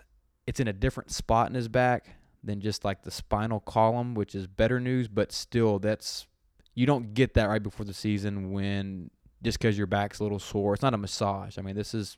it's in a different spot in his back. Than just like the spinal column, which is better news, but still, that's you don't get that right before the season when just because your back's a little sore. It's not a massage. I mean, this is